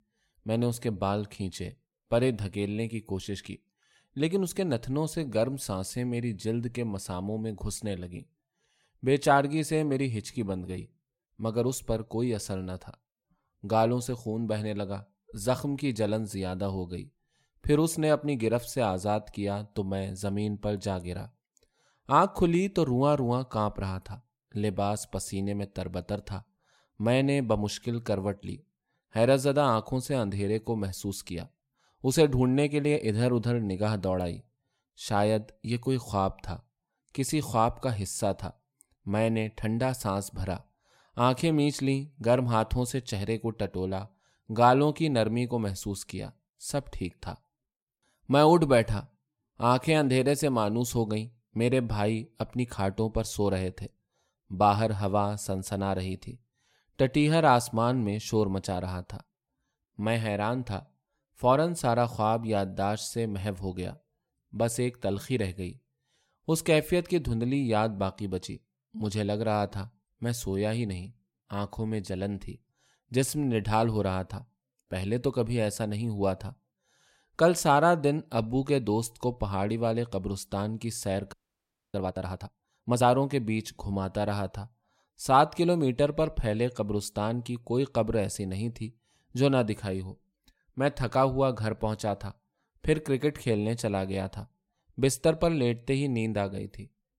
میں نے اس کے بال کھینچے پرے دھکیلنے کی کوشش کی لیکن اس کے نتنوں سے گرم سانسیں میری جلد کے مساموں میں گھسنے لگیں بے چارگی سے میری ہچکی بند گئی مگر اس پر کوئی اثر نہ تھا گالوں سے خون بہنے لگا زخم کی جلن زیادہ ہو گئی پھر اس نے اپنی گرفت سے آزاد کیا تو میں زمین پر جا گرا آنکھ کھلی تو رواں رواں کانپ رہا تھا لباس پسینے میں تربتر تھا میں نے بمشکل کروٹ لی حیرت زدہ آنکھوں سے اندھیرے کو محسوس کیا اسے ڈھونڈنے کے لیے ادھر ادھر نگاہ دوڑائی شاید یہ کوئی خواب تھا کسی خواب کا حصہ تھا میں نے ٹھنڈا سانس بھرا آنکھیں میچ لیں گرم ہاتھوں سے چہرے کو ٹٹولا گالوں کی نرمی کو محسوس کیا سب ٹھیک تھا میں اٹھ بیٹھا آنکھیں اندھیرے سے مانوس ہو گئیں میرے بھائی اپنی کھاٹوں پر سو رہے تھے باہر ہوا سنسنا رہی تھی ٹٹیہر آسمان میں شور مچا رہا تھا میں حیران تھا فوراً سارا خواب یادداشت سے محب ہو گیا بس ایک تلخی رہ گئی اس کیفیت کی دھندلی یاد باقی بچی مجھے لگ رہا تھا میں سویا ہی نہیں آنکھوں میں جلن تھی جسم نڈھال ہو رہا تھا پہلے تو کبھی ایسا نہیں ہوا تھا کل سارا دن ابو کے دوست کو پہاڑی والے قبرستان کی سیر کرواتا رہا تھا مزاروں کے بیچ گھماتا رہا تھا سات کلو میٹر پر پھیلے قبرستان کی کوئی قبر ایسی نہیں تھی جو نہ دکھائی ہو میں تھکا ہوا گھر پہنچا تھا پھر کرکٹ کھیلنے چلا گیا تھا بستر پر لیٹتے ہی نیند آ گئی تھی